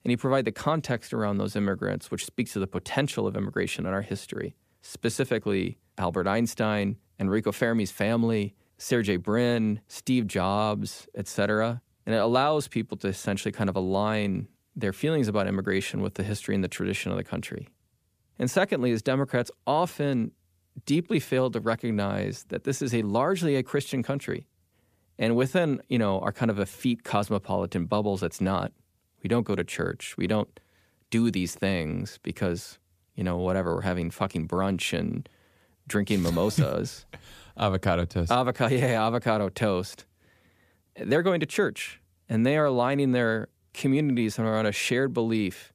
and you provide the context around those immigrants, which speaks to the potential of immigration in our history, specifically Albert Einstein, Enrico Fermi's family, Sergey Brin, Steve Jobs, etc., and it allows people to essentially kind of align. Their feelings about immigration, with the history and the tradition of the country, and secondly, as Democrats often deeply fail to recognize that this is a largely a Christian country, and within you know our kind of effete cosmopolitan bubbles, it's not. We don't go to church. We don't do these things because you know whatever we're having fucking brunch and drinking mimosas, avocado toast, avocado yeah, avocado toast. They're going to church, and they are lining their communities that are on a shared belief